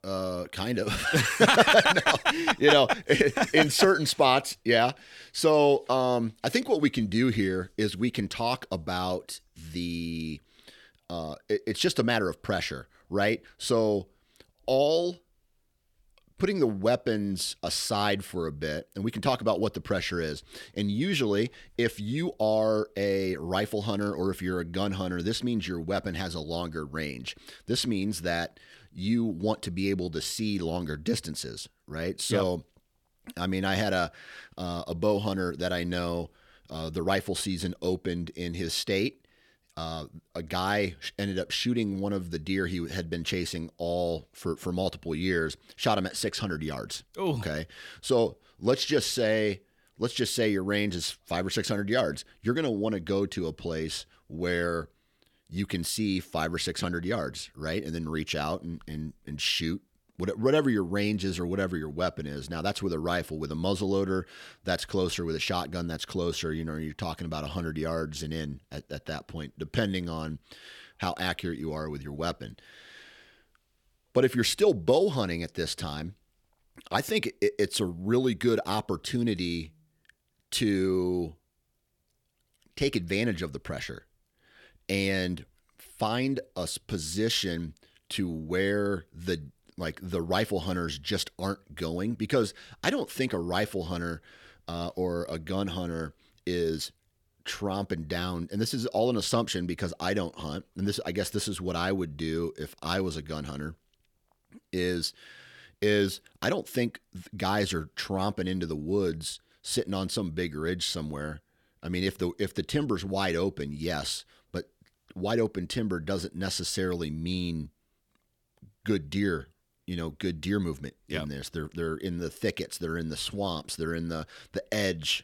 kind of. you know, in certain spots. Yeah. So um I think what we can do here is we can talk about the uh it, it's just a matter of pressure, right? So all putting the weapons aside for a bit, and we can talk about what the pressure is. And usually, if you are a rifle hunter or if you're a gun hunter, this means your weapon has a longer range. This means that you want to be able to see longer distances, right? So, yep. I mean, I had a, uh, a bow hunter that I know uh, the rifle season opened in his state. Uh, a guy ended up shooting one of the deer he had been chasing all for, for multiple years, shot him at 600 yards. Oh. Okay. So let's just say, let's just say your range is five or 600 yards. You're going to want to go to a place where you can see five or 600 yards, right? And then reach out and, and, and shoot whatever your range is or whatever your weapon is now that's with a rifle with a muzzle loader that's closer with a shotgun that's closer you know you're talking about 100 yards and in at, at that point depending on how accurate you are with your weapon but if you're still bow hunting at this time i think it's a really good opportunity to take advantage of the pressure and find a position to where the like the rifle hunters just aren't going because I don't think a rifle hunter uh, or a gun hunter is tromping down, and this is all an assumption because I don't hunt. And this, I guess, this is what I would do if I was a gun hunter. Is is I don't think guys are tromping into the woods, sitting on some big ridge somewhere. I mean, if the if the timber's wide open, yes, but wide open timber doesn't necessarily mean good deer you know, good deer movement in yeah. this. They're they're in the thickets, they're in the swamps, they're in the, the edge